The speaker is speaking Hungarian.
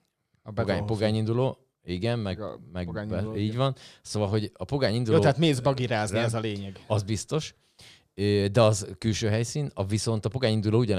uh, a pogány induló igen, meg, a, meg így van. Szóval, hogy a pogányinduló... Jó, tehát mész bagirázni, ez a lényeg. Az biztos. Uh, de az külső helyszín, a viszont a pogány induló